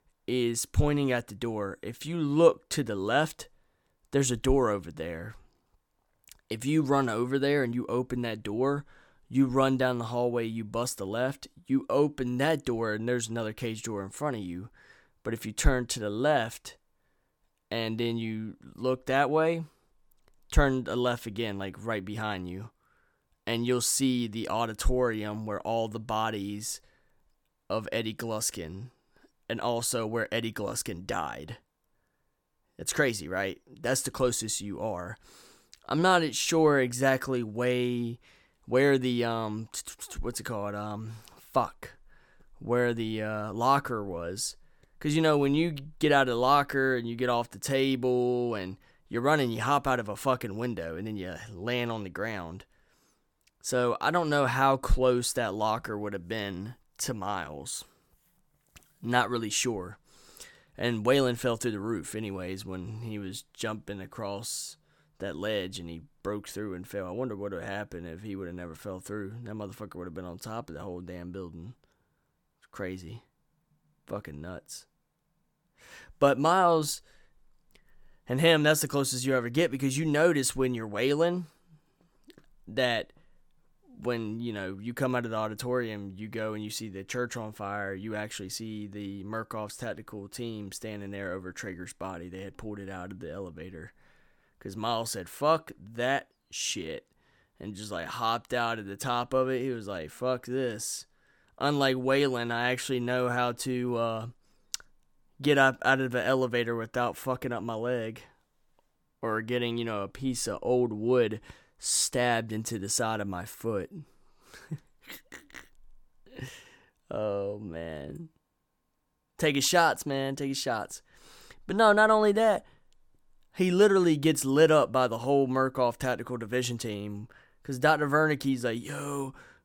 is pointing at the door, if you look to the left, there's a door over there. If you run over there and you open that door, you run down the hallway, you bust the left, you open that door and there's another cage door in front of you. but if you turn to the left and then you look that way, turn to the left again, like right behind you, and you'll see the auditorium where all the bodies. Of Eddie Gluskin, and also where Eddie Gluskin died. It's crazy, right? That's the closest you are. I'm not sure exactly way where the um, what's it called um fuck where the uh, locker was, because you know when you get out of the locker and you get off the table and you're running, you hop out of a fucking window and then you land on the ground. So I don't know how close that locker would have been. To Miles. Not really sure. And Waylon fell through the roof anyways when he was jumping across that ledge and he broke through and fell. I wonder what would have happened if he would have never fell through. That motherfucker would have been on top of the whole damn building. Crazy. Fucking nuts. But Miles and him, that's the closest you ever get because you notice when you're Waylon that when, you know, you come out of the auditorium, you go and you see the church on fire, you actually see the Murkoff's tactical team standing there over Traeger's body. They had pulled it out of the elevator. Cause Miles said, Fuck that shit and just like hopped out of the top of it. He was like, Fuck this. Unlike Waylon, I actually know how to uh get up out of the elevator without fucking up my leg or getting, you know, a piece of old wood Stabbed into the side of my foot. oh man. Take his shots, man. Take his shots. But no, not only that. He literally gets lit up by the whole Murkoff tactical division team. Cause Dr. Wernicke's like, yo,